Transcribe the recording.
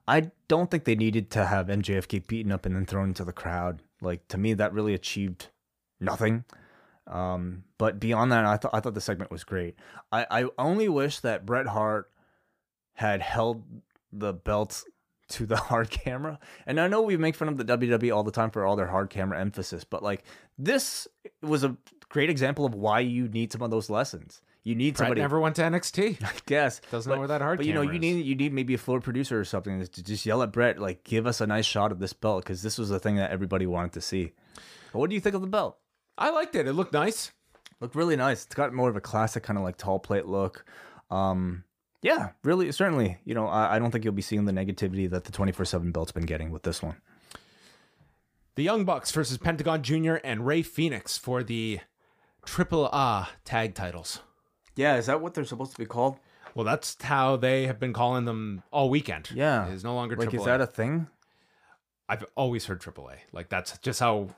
I don't think they needed to have MJF get beaten up and then thrown into the crowd. Like, to me, that really achieved nothing. Um, but beyond that, I, th- I thought the segment was great. I-, I only wish that Bret Hart had held the belt to the hard camera. And I know we make fun of the WWE all the time for all their hard camera emphasis, but like, this was a great example of why you need some of those lessons you need brett somebody never went to nxt i guess doesn't but, know where that hard but you know is. you need you need maybe a floor producer or something to just yell at brett like give us a nice shot of this belt because this was the thing that everybody wanted to see but what do you think of the belt i liked it it looked nice looked really nice it's got more of a classic kind of like tall plate look um, yeah really certainly you know I, I don't think you'll be seeing the negativity that the 24-7 belt's been getting with this one the young bucks versus pentagon jr and ray phoenix for the triple a tag titles yeah, is that what they're supposed to be called? Well, that's how they have been calling them all weekend. Yeah, it's no longer triple. Like, is that a thing? I've always heard triple A. Like that's just how